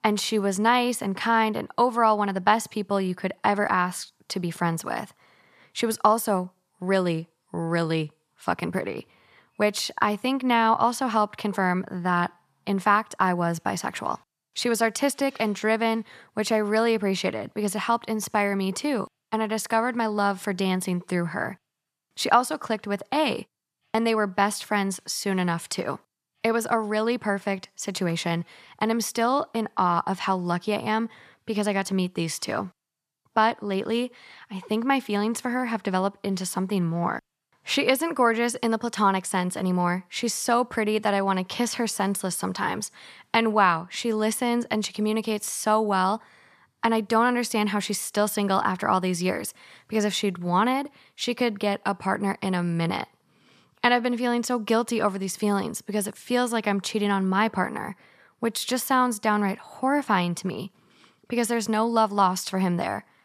and she was nice and kind and overall one of the best people you could ever ask to be friends with. She was also really, really fucking pretty, which I think now also helped confirm that, in fact, I was bisexual. She was artistic and driven, which I really appreciated because it helped inspire me too. And I discovered my love for dancing through her. She also clicked with A, and they were best friends soon enough too. It was a really perfect situation. And I'm still in awe of how lucky I am because I got to meet these two. But lately, I think my feelings for her have developed into something more. She isn't gorgeous in the platonic sense anymore. She's so pretty that I want to kiss her senseless sometimes. And wow, she listens and she communicates so well. And I don't understand how she's still single after all these years, because if she'd wanted, she could get a partner in a minute. And I've been feeling so guilty over these feelings because it feels like I'm cheating on my partner, which just sounds downright horrifying to me, because there's no love lost for him there.